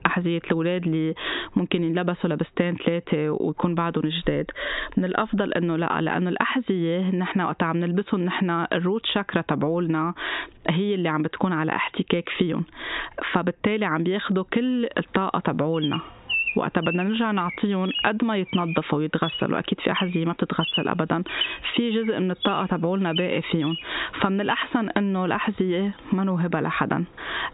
أحذية الأولاد اللي ممكن يلبسوا لبستين ثلاثة ويكون بعضهم جداد من الأفضل أنه لا لأنه الأحذية نحن وقت عم نلبسهم نحن الروت شاكرا تبعولنا هي اللي عم بتكون على احتكاك فيهم فبالتالي عم بياخدوا كل الطاقة تبعولنا وقتا بدنا نرجع نعطيهم قد ما يتنظفوا ويتغسلوا اكيد في احذيه ما بتتغسل ابدا في جزء من الطاقه تبعولنا باقي فيهم فمن الاحسن انه الاحذيه ما نوهبها لحدا